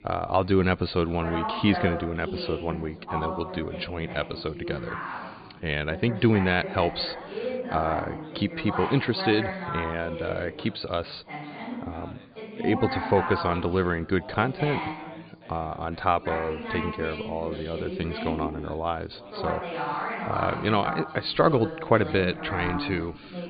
uh, I'll do an episode one week, he's going to do an episode one week, and then we'll do a joint episode together. And I think doing that helps uh, keep people interested and uh, keeps us. Um, Able to focus on delivering good content uh, on top of taking care of all of the other things going on in our lives. So, uh, you know, I, I struggled quite a bit trying to